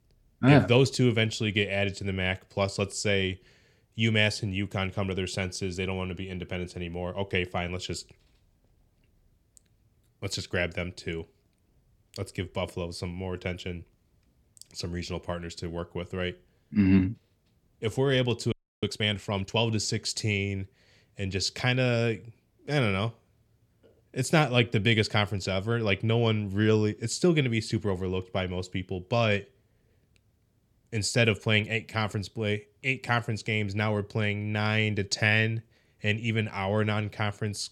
um, yeah. those two eventually get added to the MAC, plus let's say UMass and UConn come to their senses, they don't want to be independents anymore. Okay, fine, let's just let's just grab them too let's give Buffalo some more attention some regional partners to work with right mm-hmm. if we're able to expand from 12 to 16 and just kind of I don't know it's not like the biggest conference ever like no one really it's still gonna be super overlooked by most people but instead of playing eight conference play eight conference games now we're playing nine to ten and even our non-conference